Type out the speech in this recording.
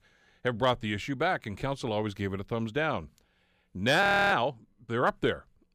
have brought the issue back, and council always gave it a thumbs down. Now they're up there,